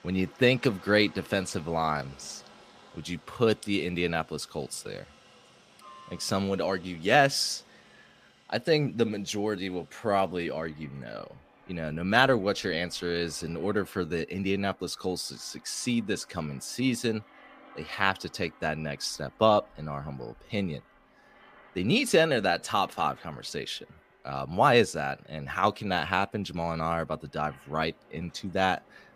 When you think of great defensive lines, would you put the Indianapolis Colts there? Like some would argue yes. I think the majority will probably argue no. You know, no matter what your answer is, in order for the Indianapolis Colts to succeed this coming season, they have to take that next step up, in our humble opinion. They need to enter that top five conversation. Um, why is that? And how can that happen? Jamal and I are about to dive right into that.